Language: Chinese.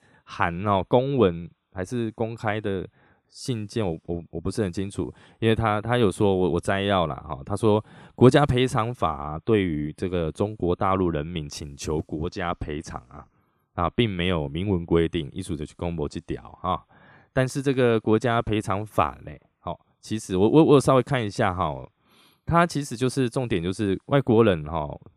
函哦，公文还是公开的。信件我我我不是很清楚，因为他他有说我我摘要了哈，他说国家赔偿法对于这个中国大陆人民请求国家赔偿啊啊，并没有明文规定，一说就去公布去屌哈。但是这个国家赔偿法呢，好、啊，其实我我我稍微看一下哈、啊，它其实就是重点就是外国人哈、啊